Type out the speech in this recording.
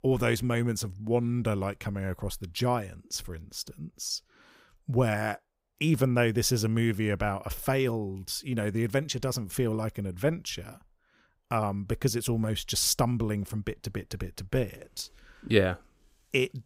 or those moments of wonder, like coming across the giants, for instance, where even though this is a movie about a failed you know the adventure doesn't feel like an adventure um, because it's almost just stumbling from bit to, bit to bit to bit to bit yeah it